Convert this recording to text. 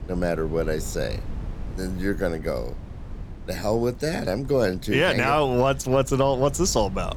No matter what I say, then you're going to go the hell with that. I'm going to. Yeah. Hang now, up. what's what's it all? What's this all